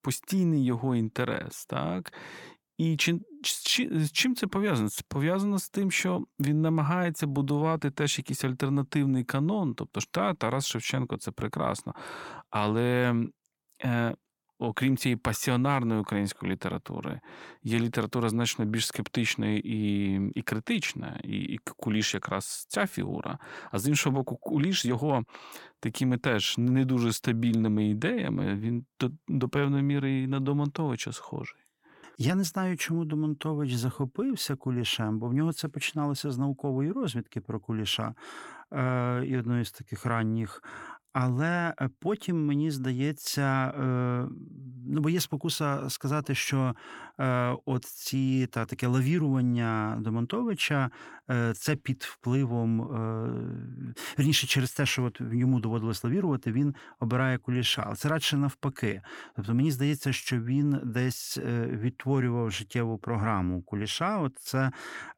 постійний його інтерес. так, і з чим це пов'язано? Це пов'язано з тим, що він намагається будувати теж якийсь альтернативний канон, тобто, ж, та, Тарас Шевченко це прекрасно. Але е, окрім цієї пасіонарної української літератури, є література значно більш скептична і, і критична, і, і куліш якраз ця фігура. А з іншого боку, куліш з його такими теж не дуже стабільними ідеями, він, до, до певної міри, і на домонтовича схожий. Я не знаю, чому Домонтович захопився кулішем, бо в нього це починалося з наукової розвідки про куліша і з таких ранніх. Але потім мені здається, е, ну, бо є спокуса сказати, що е, от ці та таке лавірування Домонтовича, е, це під впливом е, верніше, через те, що от йому доводилось лавірувати, він обирає куліша. Але це радше навпаки. Тобто мені здається, що він десь відтворював життєву програму Куліша. От це